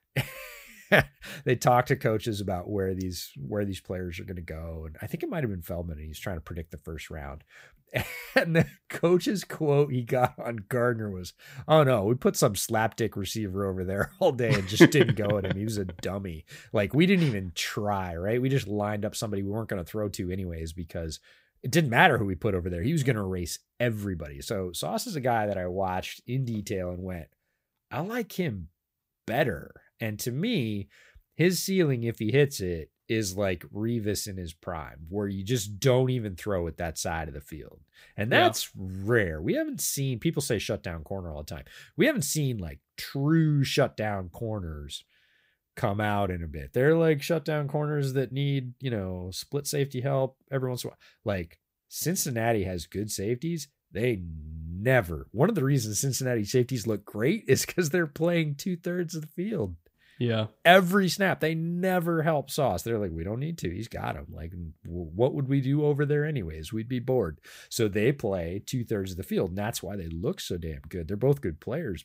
they talked to coaches about where these where these players are going to go and I think it might have been Feldman and he's trying to predict the first round. And the coach's quote he got on Gardner was, Oh no, we put some slapdick receiver over there all day and just didn't go at him. He was a dummy. Like we didn't even try, right? We just lined up somebody we weren't going to throw to, anyways, because it didn't matter who we put over there. He was going to erase everybody. So Sauce is a guy that I watched in detail and went, I like him better. And to me, his ceiling, if he hits it, is like Revis in his prime, where you just don't even throw at that side of the field, and yeah. that's rare. We haven't seen people say shut down corner all the time. We haven't seen like true shut down corners come out in a bit. They're like shut down corners that need you know split safety help every once in a while. Like Cincinnati has good safeties. They never one of the reasons Cincinnati safeties look great is because they're playing two thirds of the field. Yeah. Every snap. They never help sauce. They're like, we don't need to. He's got him. Like what would we do over there anyways? We'd be bored. So they play two thirds of the field. And that's why they look so damn good. They're both good players,